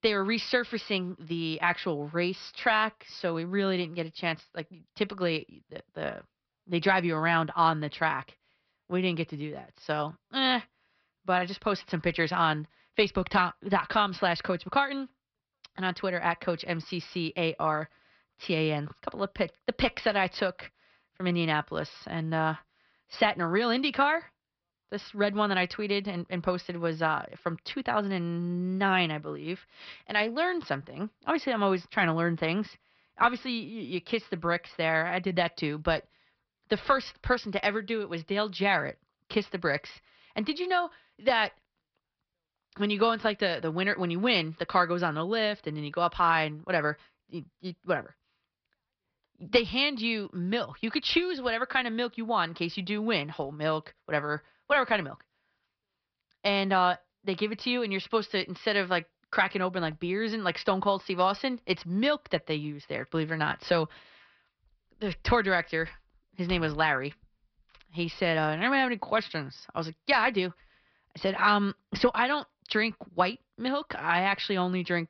they were resurfacing the actual race track so we really didn't get a chance like typically the, the they drive you around on the track we didn't get to do that so eh. but i just posted some pictures on facebook.com slash coach McCartan. And on Twitter at Coach MCCARTAN. A couple of picks, the pics that I took from Indianapolis and uh, sat in a real car. This red one that I tweeted and, and posted was uh, from 2009, I believe. And I learned something. Obviously, I'm always trying to learn things. Obviously, you, you kiss the bricks there. I did that too. But the first person to ever do it was Dale Jarrett, Kiss the Bricks. And did you know that? When you go into like the, the winner, when you win, the car goes on the lift and then you go up high and whatever, you, you, whatever. They hand you milk. You could choose whatever kind of milk you want in case you do win whole milk, whatever, whatever kind of milk. And uh, they give it to you and you're supposed to, instead of like cracking open like beers and like Stone Cold Steve Austin, it's milk that they use there, believe it or not. So the tour director, his name was Larry, he said, Uh anyone have any questions? I was like, Yeah, I do. I said, Um, So I don't drink white milk i actually only drink